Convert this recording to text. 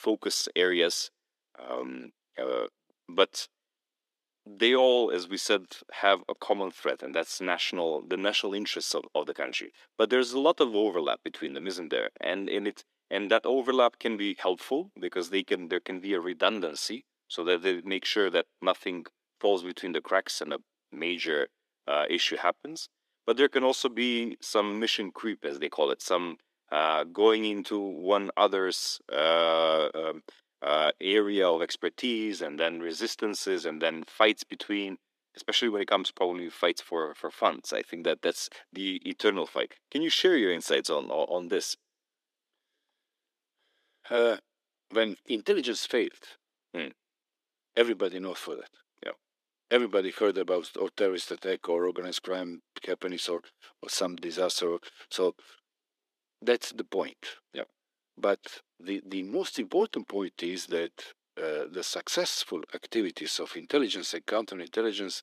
focus areas, um, uh, but they all, as we said, have a common threat, and that's national the national interests of, of the country. But there's a lot of overlap between them, isn't there? And in it, and that overlap can be helpful because they can there can be a redundancy, so that they make sure that nothing falls between the cracks and a major. Uh, issue happens but there can also be some mission creep as they call it some uh, going into one other's uh, um, uh, area of expertise and then resistances and then fights between especially when it comes probably fights for for funds I think that that's the eternal fight can you share your insights on on this uh, when intelligence failed hmm. everybody knows for that. Everybody heard about or terrorist attack or organized crime happening or, or some disaster. So that's the point. Yeah, but the, the most important point is that uh, the successful activities of intelligence and counterintelligence